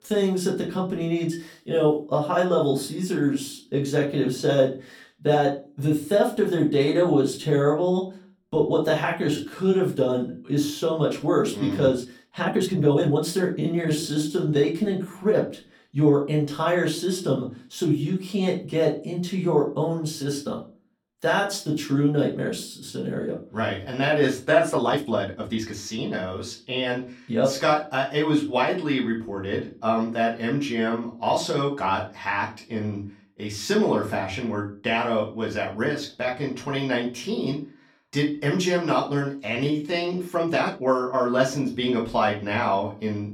things that the company needs you know a high level caesar's executive said that the theft of their data was terrible but what the hackers could have done is so much worse mm. because hackers can go in once they're in your system they can encrypt your entire system so you can't get into your own system that's the true nightmare scenario, right? And that is that's the lifeblood of these casinos. And yep. Scott, uh, it was widely reported um, that MGM also got hacked in a similar fashion, where data was at risk back in 2019. Did MGM not learn anything from that, or are lessons being applied now in